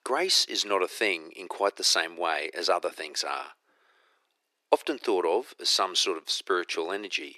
Grace is not a thing in quite the same way as other things are. Often thought of as some sort of spiritual energy